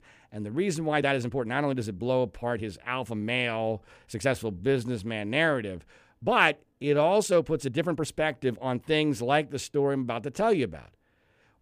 And the reason why that is important, not only does it blow apart his alpha male successful businessman narrative, but it also puts a different perspective on things like the story I'm about to tell you about.